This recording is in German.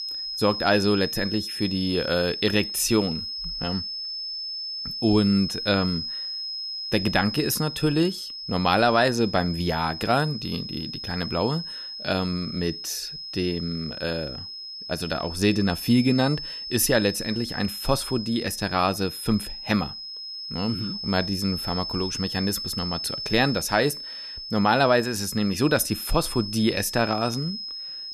Sorgt also letztendlich für die äh, Erektion. Ja? Und, ähm, der Gedanke ist natürlich, normalerweise beim Viagra, die, die, die kleine blaue, ähm, mit dem, äh, also da auch viel genannt, ist ja letztendlich ein Phosphodiesterase 5-Hämmer. Ne? Mhm. Um mal ja diesen pharmakologischen Mechanismus nochmal zu erklären. Das heißt, normalerweise ist es nämlich so, dass die Phosphodiesterasen